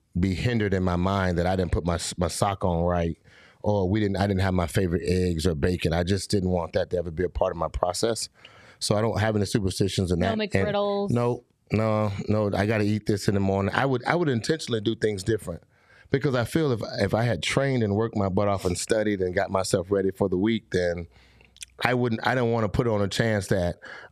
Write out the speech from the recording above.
be hindered in my mind that I didn't put my my sock on right, or we didn't. I didn't have my favorite eggs or bacon. I just didn't want that to ever be a part of my process. So, I don't have any superstitions in that No, and no, no, no, I got to eat this in the morning. I would I would intentionally do things different because I feel if if I had trained and worked my butt off and studied and got myself ready for the week, then I wouldn't, I don't want to put on a chance that